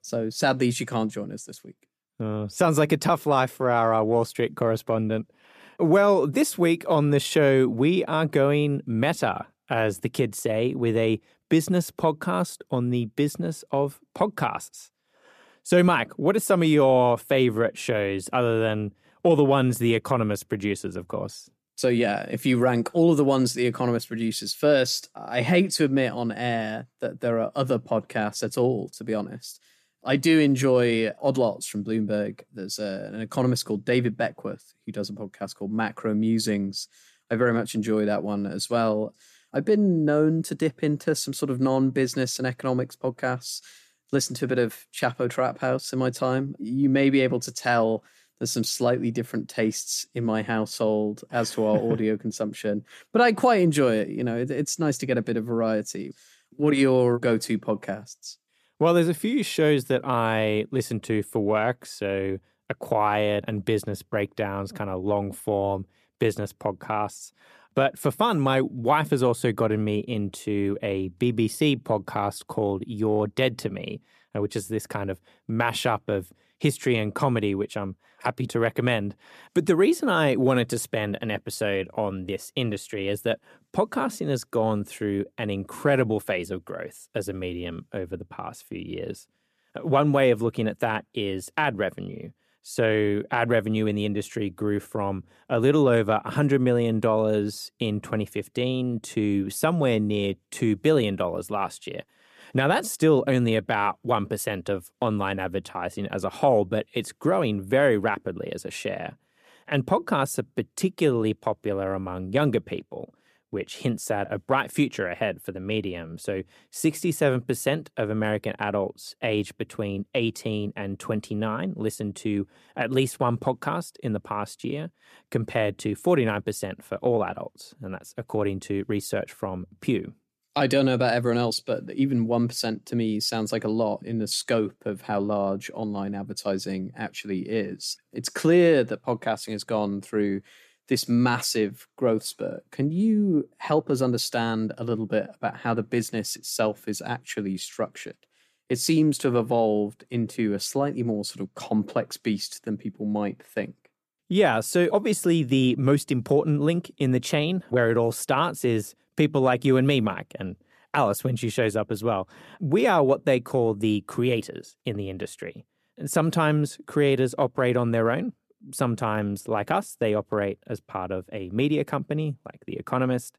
So sadly she can't join us this week. Uh, sounds like a tough life for our, our Wall Street correspondent. Well, this week on the show we are going meta as the kids say with a business podcast on the business of podcasts. So Mike, what are some of your favorite shows other than all the ones The Economist produces, of course. So, yeah, if you rank all of the ones The Economist produces first, I hate to admit on air that there are other podcasts at all, to be honest. I do enjoy Odd Lots from Bloomberg. There's a, an economist called David Beckworth who does a podcast called Macro Musings. I very much enjoy that one as well. I've been known to dip into some sort of non business and economics podcasts, listen to a bit of Chapo Trap House in my time. You may be able to tell there's some slightly different tastes in my household as to our audio consumption but i quite enjoy it you know it's nice to get a bit of variety what are your go-to podcasts well there's a few shows that i listen to for work so acquired and business breakdowns kind of long form business podcasts but for fun my wife has also gotten me into a bbc podcast called you're dead to me which is this kind of mashup of history and comedy, which I'm happy to recommend. But the reason I wanted to spend an episode on this industry is that podcasting has gone through an incredible phase of growth as a medium over the past few years. One way of looking at that is ad revenue. So, ad revenue in the industry grew from a little over $100 million in 2015 to somewhere near $2 billion last year. Now that's still only about 1% of online advertising as a whole, but it's growing very rapidly as a share. And podcasts are particularly popular among younger people, which hints at a bright future ahead for the medium. So, 67% of American adults aged between 18 and 29 listen to at least one podcast in the past year compared to 49% for all adults, and that's according to research from Pew. I don't know about everyone else, but even 1% to me sounds like a lot in the scope of how large online advertising actually is. It's clear that podcasting has gone through this massive growth spurt. Can you help us understand a little bit about how the business itself is actually structured? It seems to have evolved into a slightly more sort of complex beast than people might think. Yeah. So, obviously, the most important link in the chain where it all starts is. People like you and me, Mike, and Alice when she shows up as well. We are what they call the creators in the industry. And sometimes creators operate on their own. Sometimes, like us, they operate as part of a media company like The Economist.